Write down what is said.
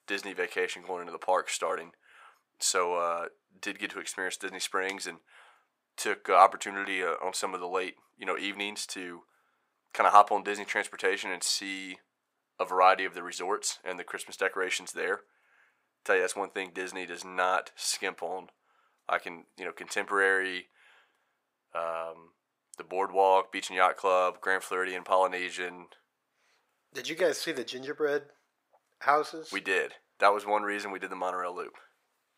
Disney vacation going into the park starting. So uh, did get to experience Disney Springs and took uh, opportunity uh, on some of the late you know evenings to kind of hop on Disney transportation and see a variety of the resorts and the Christmas decorations there. Tell you that's one thing Disney does not skimp on. I can you know contemporary um, the Boardwalk Beach and Yacht Club Grand Floridian Polynesian. Did you guys see the gingerbread houses? We did. That was one reason we did the monorail loop